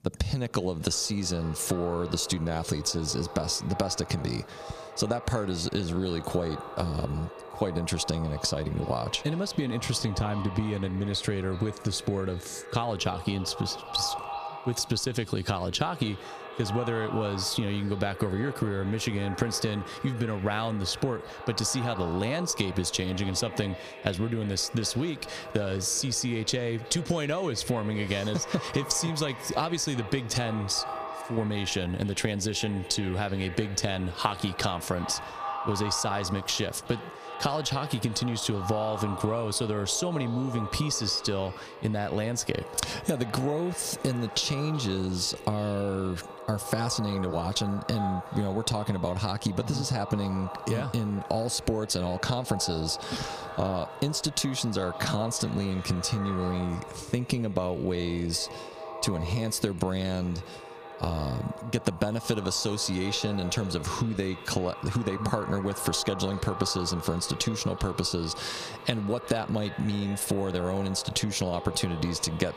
the pinnacle of the season for the student athletes is, is best, the best it can be. So that part is, is really quite, um, quite interesting and exciting to watch. And it must be an interesting time to be an administrator with the sport of college hockey and spe- with specifically college hockey. Because whether it was you know you can go back over your career Michigan Princeton you've been around the sport but to see how the landscape is changing and something as we're doing this this week the CCHA 2.0 is forming again is it seems like obviously the Big Ten's formation and the transition to having a Big Ten hockey conference was a seismic shift but college hockey continues to evolve and grow so there are so many moving pieces still in that landscape yeah the growth and the changes are. Are fascinating to watch, and, and you know we're talking about hockey, but this is happening yeah. in, in all sports and all conferences. Uh, institutions are constantly and continually thinking about ways to enhance their brand, uh, get the benefit of association in terms of who they collect, who they partner with for scheduling purposes and for institutional purposes, and what that might mean for their own institutional opportunities to get